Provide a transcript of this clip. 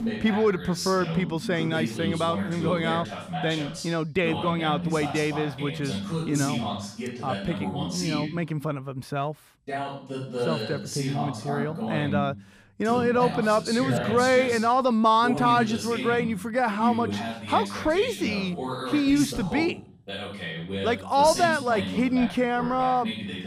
people would have preferred people saying nice thing about him going out than you know dave going out the way dave is which is you know uh picking you know making fun of himself self-deprecating material and uh, you know it opened up and it was great and all the montages were great and you forget how much how crazy he used to be like all that like hidden camera